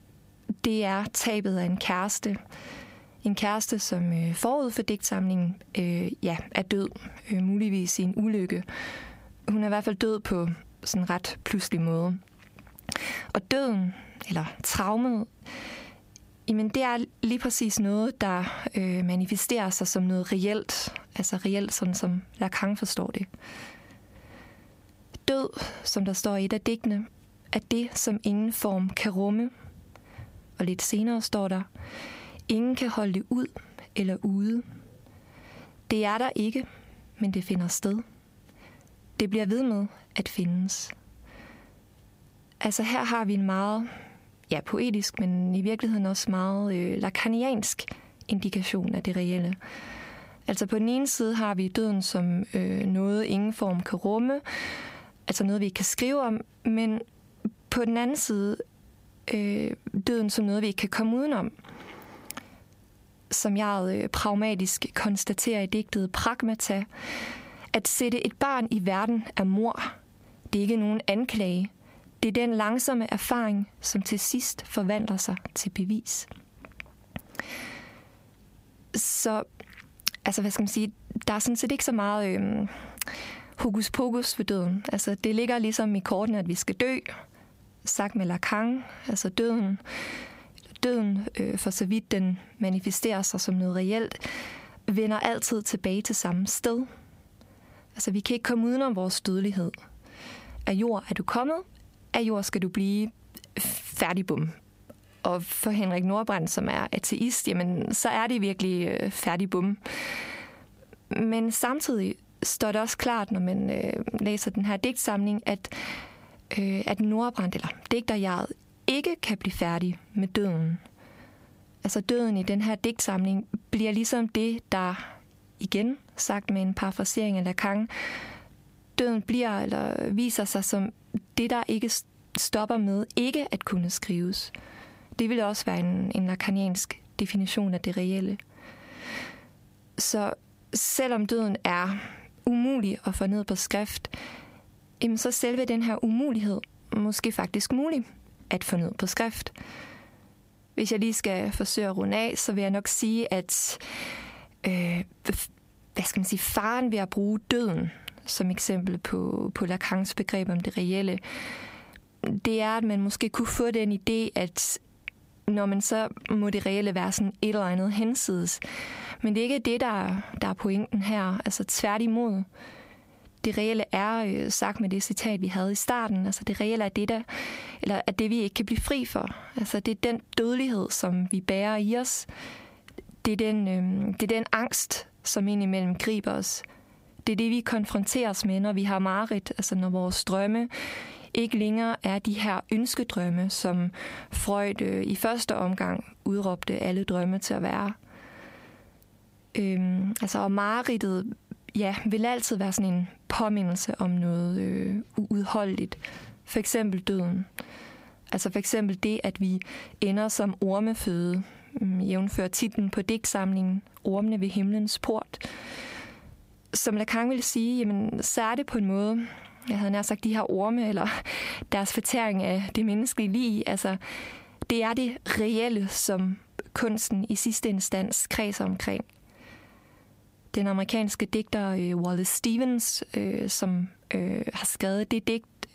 det er tabet af en kæreste. En kæreste som forud for digtsamlingen ja, er død, muligvis i en ulykke. Hun er i hvert fald død på en ret pludselig måde. Og døden eller traumet, det er lige præcis noget der Øh, manifesterer sig som noget reelt Altså reelt sådan som Lacan forstår det Død som der står i et af dækkene Er det som ingen form Kan rumme Og lidt senere står der Ingen kan holde det ud eller ude Det er der ikke Men det finder sted Det bliver ved med at findes Altså her har vi en meget Ja poetisk men i virkeligheden også meget øh, Lacaniansk indikation af det reelle. Altså på den ene side har vi døden som øh, noget, ingen form kan rumme, altså noget, vi ikke kan skrive om, men på den anden side øh, døden som noget, vi ikke kan komme udenom. Som jeg øh, pragmatisk konstaterer i digtet Pragmata, at sætte et barn i verden er mor, det er ikke nogen anklage, det er den langsomme erfaring, som til sidst forvandler sig til bevis så, altså hvad skal man sige, der er sådan set ikke så meget hugus øhm, hokus pokus ved døden. Altså det ligger ligesom i korten, at vi skal dø, sagt med Lacan, altså døden, døden øh, for så vidt den manifesterer sig som noget reelt, vender altid tilbage til samme sted. Altså vi kan ikke komme udenom vores dødelighed. Af jord er du kommet, af jord skal du blive færdig bum. Og for Henrik Nordbrand, som er ateist, jamen, så er det virkelig øh, færdig bum. Men samtidig står det også klart, når man øh, læser den her digtsamling, at, øh, at Nordbrand eller digterjæret ikke kan blive færdig med døden. Altså døden i den her digtsamling bliver ligesom det, der igen sagt med en parafrasering af Lacan, døden bliver eller viser sig som det, der ikke stopper med ikke at kunne skrives. Det ville også være en, en definition af det reelle. Så selvom døden er umulig at få ned på skrift, så er selve den her umulighed måske faktisk mulig at få ned på skrift. Hvis jeg lige skal forsøge at runde af, så vil jeg nok sige, at øh, hvad skal man sige, faren ved at bruge døden, som eksempel på, på Lacan's begreb om det reelle, det er, at man måske kunne få den idé, at når man så må det reelle være sådan et eller andet hensides. Men det er ikke det, der er, der er pointen her. Altså tværtimod, det reelle er sagt med det citat, vi havde i starten. Altså det reelle er det, der, eller at det vi ikke kan blive fri for. Altså det er den dødelighed, som vi bærer i os. Det er den, det er den angst, som indimellem griber os. Det er det, vi konfronteres med, når vi har mareridt, altså når vores drømme ikke længere er de her ønskedrømme, som Freud øh, i første omgang udråbte alle drømme til at være. Øh, altså, og mareridtet ja, vil altid være sådan en påmindelse om noget øh, uudholdeligt. For eksempel døden. Altså for eksempel det, at vi ender som ormeføde. Øh, jeg undfører titlen på digtsamlingen Ormene ved himlens port. Som Lacan ville sige, jamen, så på en måde, jeg havde nær sagt de her orme, eller deres fortæring af det menneskelige lig, altså det er det reelle, som kunsten i sidste instans kredser omkring. Den amerikanske digter øh, Wallace Stevens, øh, som øh, har skrevet det digt,